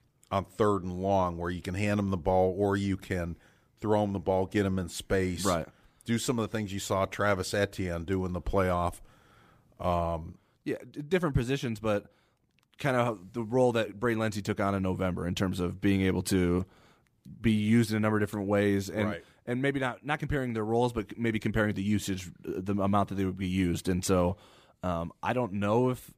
on third and long where you can hand him the ball or you can throw him the ball, get him in space. Right. Do some of the things you saw Travis Etienne do in the playoff? Um, yeah, d- different positions, but kind of the role that Bray Lentz took on in November in terms of being able to be used in a number of different ways, and right. and maybe not, not comparing their roles, but maybe comparing the usage, the amount that they would be used. And so, um, I don't know if